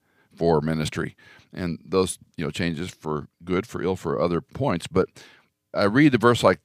for ministry. And those, you know, changes for good, for ill, for other points. But I read the verse like